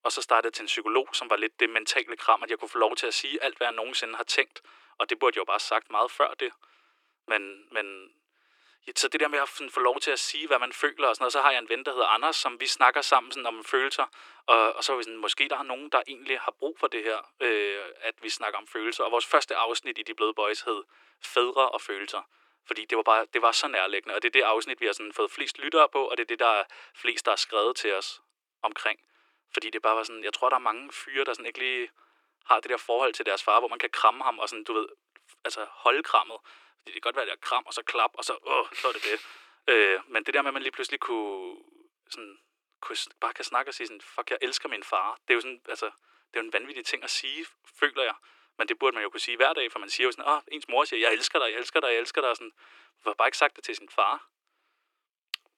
Og så startede jeg til en psykolog, som var lidt det mentale kram, at jeg kunne få lov til at sige alt, hvad jeg nogensinde har tænkt. Og det burde jeg jo bare have sagt meget før det. Men, men... Ja, så det der med at få lov til at sige, hvad man føler og sådan noget. Så har jeg en ven, der hedder Anders, som vi snakker sammen sådan, om følelser. Og, og så er vi sådan, måske der er nogen, der egentlig har brug for det her, øh, at vi snakker om følelser. Og vores første afsnit i De Bløde Boys hed fædre og følelser. Fordi det var, bare, det var så nærliggende, og det er det afsnit, vi har sådan fået flest lyttere på, og det er det, der er flest, der har skrevet til os omkring. Fordi det bare var sådan, jeg tror, der er mange fyre, der sådan ikke lige har det der forhold til deres far, hvor man kan kramme ham og sådan, du ved, altså holde krammet. Fordi det kan godt være, at jeg kram, og så klap, og så, åh, så er det det. øh, men det der med, at man lige pludselig kunne, sådan, kunne, bare kan snakke og sige sådan, fuck, jeg elsker min far. Det er jo sådan, altså, det er jo en vanvittig ting at sige, føler jeg. Men det burde man jo kunne sige hver dag, for man siger jo sådan, at oh, ens mor siger, jeg elsker dig, jeg elsker dig, jeg elsker dig. Jeg elsker dig. Sådan, du har bare ikke sagt det til sin